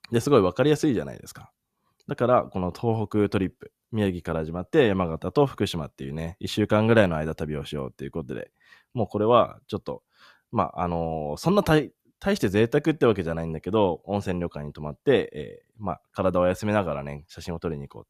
すすすごいいいかか。りやすいじゃないですかだからこの東北トリップ宮城から始まって山形と福島っていうね1週間ぐらいの間旅をしようっていうことでもうこれはちょっとまああのそんな大して贅沢ってわけじゃないんだけど温泉旅館に泊まって、えーまあ、体を休めながらね写真を撮りに行こうっ